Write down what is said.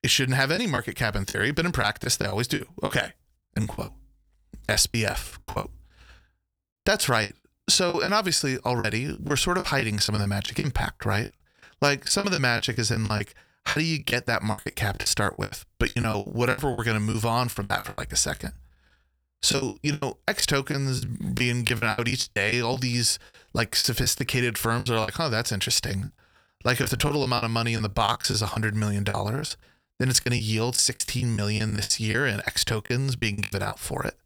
It shouldn't have any market cap in theory, but in practice, they always do. Okay. End quote. SBF quote. That's right. So, and obviously already we're sort of hiding some of the magic impact, right? Like some of the magic is in like, how do you get that market cap to start with? But, you know, whatever, we're going to move on from that for like a second. So, you know, X tokens being given out each day, all these like sophisticated firms are like, oh, that's interesting. Like if the total amount of money in the box is $100 million then it's going to yield 16 million this year in x tokens being given out for it.